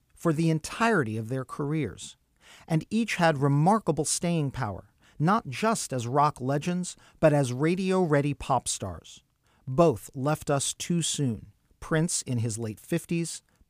for the entirety of their careers. And each had remarkable staying power, not just as rock legends, but as radio ready pop stars. Both left us too soon Prince in his late 50s,